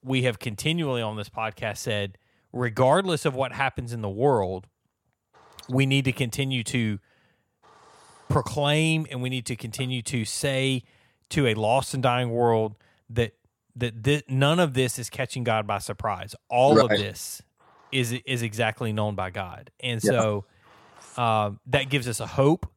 we have continually on this podcast said regardless of what happens in the world we need to continue to proclaim and we need to continue to say to a lost and dying world that that this, none of this is catching God by surprise all right. of this is is exactly known by God and yeah. so uh, that gives us a hope,